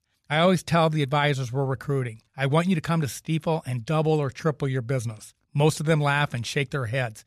I always tell the advisors we're recruiting I want you to come to Stiefel and double or triple your business. Most of them laugh and shake their heads,